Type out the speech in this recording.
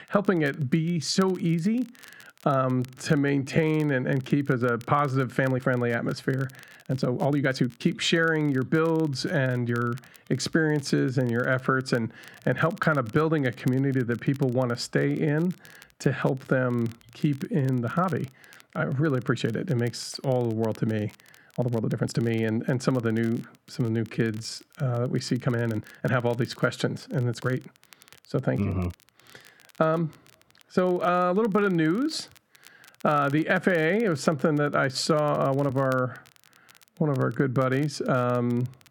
helping it be so easy um, to maintain and, and keep as a positive, family friendly atmosphere. And so, all of you guys who keep sharing your builds and your Experiences and your efforts, and and help kind of building a community that people want to stay in, to help them keep in the hobby. I really appreciate it. It makes all the world to me, all the world a difference to me. And and some of the new some of the new kids uh, that we see come in and and have all these questions, and it's great. So thank mm-hmm. you. Um, so a uh, little bit of news. Uh, the FAA. It was something that I saw uh, one of our one of our good buddies. Um.